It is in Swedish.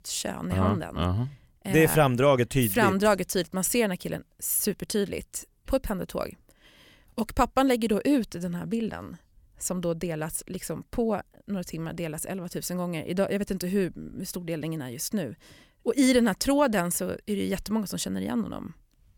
kön i uh-huh. handen. Uh-huh. Eh, Det är framdraget tydligt? Framdraget tydligt, man ser den här killen supertydligt på ett pendeltåg. Och pappan lägger då ut den här bilden som då delas liksom på några timmar, delas 11 000 gånger. Idag, jag vet inte hur stor delningen är just nu. Och i den här tråden så är det jättemånga som känner igen honom.